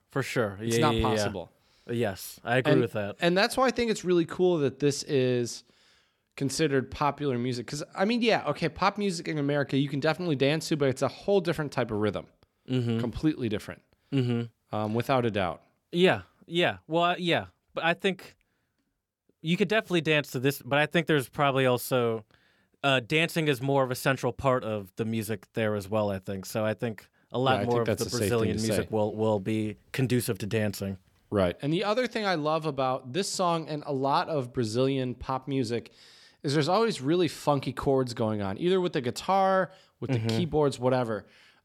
For sure. It's yeah, not yeah, possible. Yeah. Yes, I agree and, with that. And that's why I think it's really cool that this is considered popular music. Because, I mean, yeah, okay, pop music in America, you can definitely dance to, but it's a whole different type of rhythm. Mm-hmm. Completely different. Mm-hmm. Um, without a doubt. Yeah, yeah. Well, yeah. But I think you could definitely dance to this, but I think there's probably also. Uh, dancing is more of a central part of the music there as well i think so i think a lot yeah, more of the brazilian music will, will be conducive to dancing right and the other thing i love about this song and a lot of brazilian pop music is there's always really funky chords going on either with the guitar with the mm-hmm. keyboards whatever